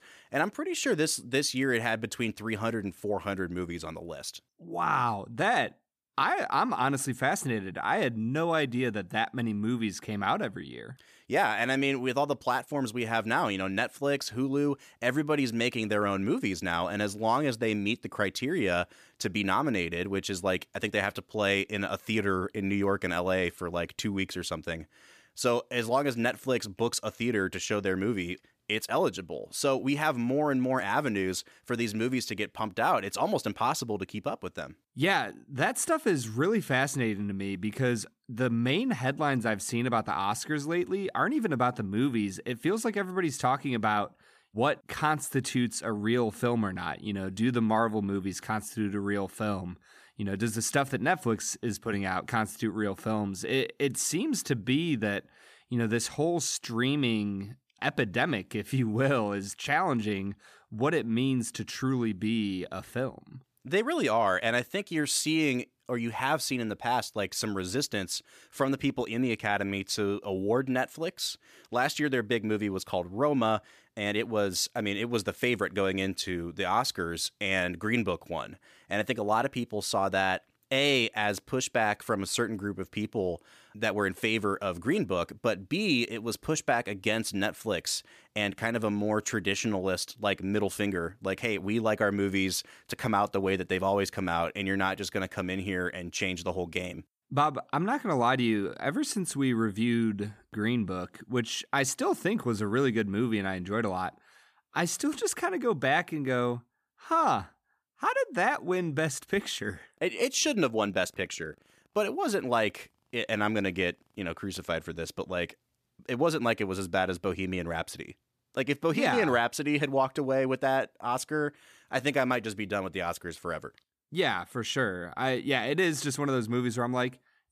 and i'm pretty sure this this year it had between 300 and 400 movies on the list wow that I, I'm honestly fascinated. I had no idea that that many movies came out every year. Yeah. And I mean, with all the platforms we have now, you know, Netflix, Hulu, everybody's making their own movies now. And as long as they meet the criteria to be nominated, which is like, I think they have to play in a theater in New York and LA for like two weeks or something. So as long as Netflix books a theater to show their movie, it's eligible so we have more and more avenues for these movies to get pumped out it's almost impossible to keep up with them yeah that stuff is really fascinating to me because the main headlines i've seen about the oscars lately aren't even about the movies it feels like everybody's talking about what constitutes a real film or not you know do the marvel movies constitute a real film you know does the stuff that netflix is putting out constitute real films it, it seems to be that you know this whole streaming Epidemic, if you will, is challenging what it means to truly be a film. They really are. And I think you're seeing, or you have seen in the past, like some resistance from the people in the academy to award Netflix. Last year, their big movie was called Roma. And it was, I mean, it was the favorite going into the Oscars, and Green Book won. And I think a lot of people saw that. A, as pushback from a certain group of people that were in favor of Green Book, but B, it was pushback against Netflix and kind of a more traditionalist, like middle finger, like, hey, we like our movies to come out the way that they've always come out, and you're not just gonna come in here and change the whole game. Bob, I'm not gonna lie to you. Ever since we reviewed Green Book, which I still think was a really good movie and I enjoyed a lot, I still just kind of go back and go, huh. How did that win Best Picture? It, it shouldn't have won Best Picture, but it wasn't like. It, and I am gonna get you know crucified for this, but like, it wasn't like it was as bad as Bohemian Rhapsody. Like, if Bohemian yeah. Rhapsody had walked away with that Oscar, I think I might just be done with the Oscars forever. Yeah, for sure. I yeah, it is just one of those movies where I am like,